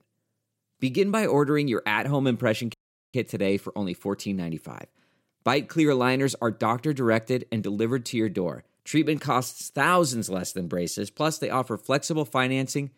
begin by ordering your at-home impression kit today for only $14.95 bite clear aligners are doctor directed and delivered to your door treatment costs thousands less than braces plus they offer flexible financing